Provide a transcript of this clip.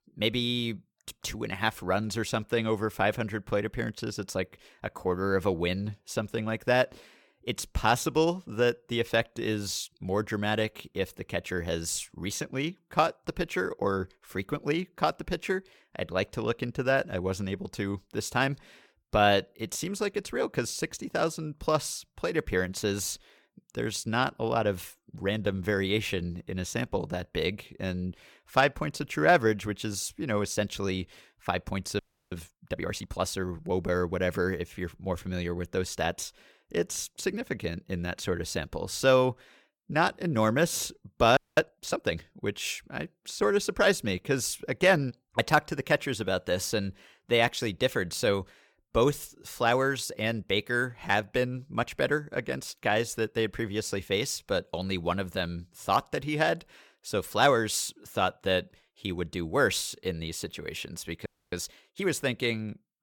maybe. Two and a half runs, or something over 500 plate appearances. It's like a quarter of a win, something like that. It's possible that the effect is more dramatic if the catcher has recently caught the pitcher or frequently caught the pitcher. I'd like to look into that. I wasn't able to this time, but it seems like it's real because 60,000 plus plate appearances, there's not a lot of random variation in a sample that big and five points of true average, which is, you know, essentially five points of WRC plus or WOBA or whatever, if you're more familiar with those stats, it's significant in that sort of sample. So not enormous, but something, which I sort of surprised me, because again, I talked to the catchers about this and they actually differed. So both Flowers and Baker have been much better against guys that they had previously faced but only one of them thought that he had so Flowers thought that he would do worse in these situations because he was thinking